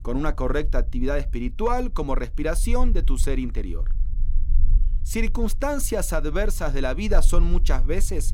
con una correcta actividad espiritual como respiración de tu ser interior. Circunstancias adversas de la vida son muchas veces